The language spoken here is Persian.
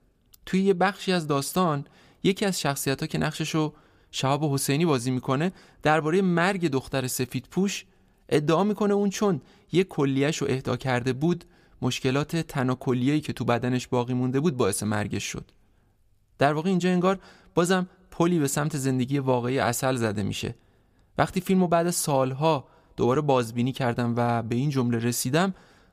توی یه بخشی از داستان یکی از شخصیت ها که نقششو رو شهاب حسینی بازی میکنه درباره مرگ دختر سفید پوش ادعا میکنه اون چون یه کلیهش رو اهدا کرده بود مشکلات تن و که تو بدنش باقی مونده بود باعث مرگش شد در واقع اینجا انگار بازم پلی به سمت زندگی واقعی اصل زده میشه وقتی فیلم بعد سالها دوباره بازبینی کردم و به این جمله رسیدم